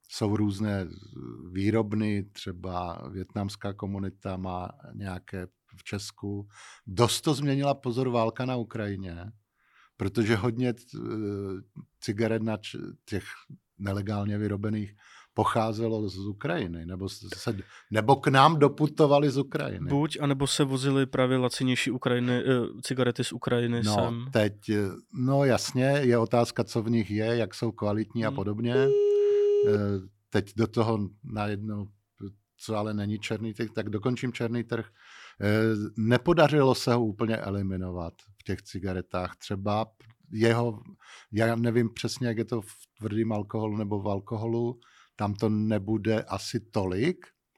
Jsou různé výrobny, třeba větnamská komunita má nějaké v Česku. Dost to změnila pozor válka na Ukrajině, protože hodně cigaret na těch nelegálně vyrobených Pocházelo z Ukrajiny nebo se, nebo k nám doputovali z Ukrajiny. Buď anebo se vozili právě lacinější Ukrajiny, cigarety z Ukrajiny no, sám. Teď, no jasně, je otázka, co v nich je, jak jsou kvalitní hmm. a podobně. Teď do toho najednou, co ale není černý trh, tak dokončím černý trh. Nepodařilo se ho úplně eliminovat v těch cigaretách. Třeba jeho, já nevím přesně, jak je to v tvrdém alkoholu nebo v alkoholu. Tam to nebude asi tolik.